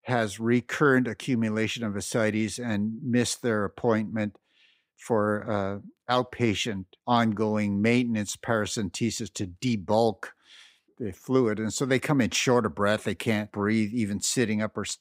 has recurrent accumulation of ascites and missed their appointment for uh, outpatient ongoing maintenance paracentesis to debulk the fluid. And so they come in short of breath. They can't breathe, even sitting up or